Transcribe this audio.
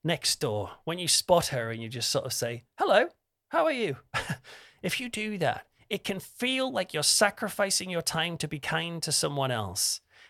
next door, when you spot her and you just sort of say, hello, how are you? if you do that, it can feel like you're sacrificing your time to be kind to someone else.